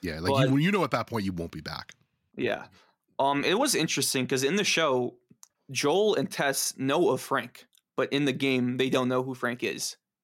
yeah like but, you, you know at that point you won't be back yeah um it was interesting because in the show joel and tess know of frank but in the game they don't know who frank is